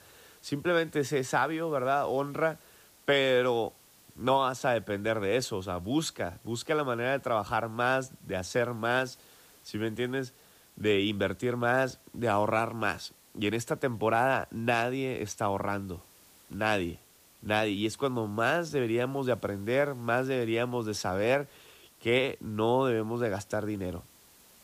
simplemente sé sabio, ¿verdad? Honra, pero no vas a depender de eso. O sea, busca, busca la manera de trabajar más, de hacer más, si ¿sí me entiendes, de invertir más, de ahorrar más. Y en esta temporada nadie está ahorrando. Nadie, nadie. Y es cuando más deberíamos de aprender, más deberíamos de saber que no debemos de gastar dinero.